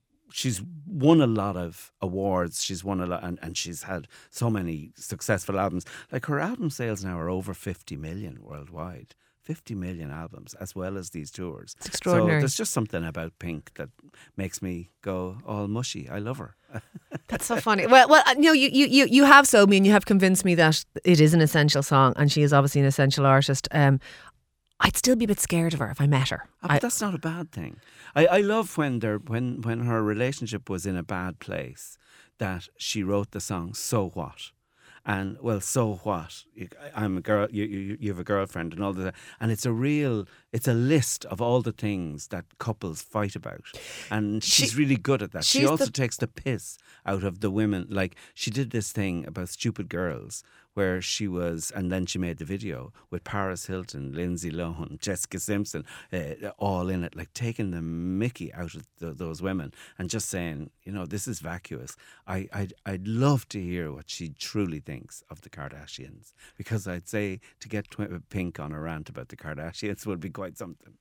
she's won a lot of awards. She's won a lot, and, and she's had so many successful albums. Like her album sales now are over 50 million worldwide. 50 million albums, as well as these tours. It's extraordinary. So there's just something about Pink that makes me go all mushy. I love her. that's so funny. Well, well you know, you, you, you have so, me and you have convinced me that it is an essential song and she is obviously an essential artist. Um, I'd still be a bit scared of her if I met her. Oh, but I, that's not a bad thing. I, I love when, there, when when her relationship was in a bad place that she wrote the song So What and well so what i'm a girl you, you, you have a girlfriend and all of that and it's a real it's a list of all the things that couples fight about and she, she's really good at that she also the, takes the piss out of the women like she did this thing about stupid girls where she was, and then she made the video with Paris Hilton, Lindsay Lohan, Jessica Simpson, uh, all in it, like taking the mickey out of the, those women and just saying, you know, this is vacuous. I, I'd, I'd love to hear what she truly thinks of the Kardashians, because I'd say to get Tw- pink on a rant about the Kardashians would be quite something.